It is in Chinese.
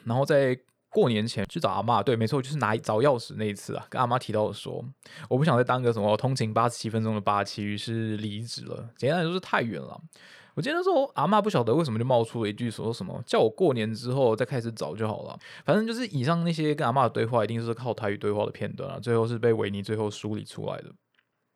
然后在。过年前去找阿妈，对，没错，我就是拿找钥匙那一次啊，跟阿妈提到说，我不想再当个什么通勤八十七分钟的八七，于是离职了。简单来说是太远了。我记得那时候阿妈不晓得为什么就冒出了一句说什么叫我过年之后再开始找就好了，反正就是以上那些跟阿妈对话一定是靠台语对话的片段啊，最后是被维尼最后梳理出来的。